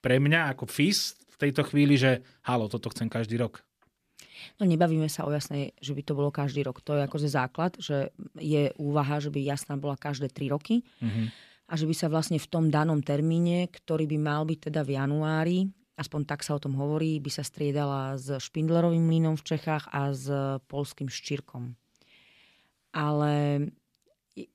pre mňa ako fist, tejto chvíli, že halo, toto chcem každý rok. No nebavíme sa o jasnej, že by to bolo každý rok. To je ako ze základ, že je úvaha, že by jasná bola každé tri roky uh-huh. a že by sa vlastne v tom danom termíne, ktorý by mal byť teda v januári, aspoň tak sa o tom hovorí, by sa striedala s špindlerovým mínom v Čechách a s polským ščírkom. Ale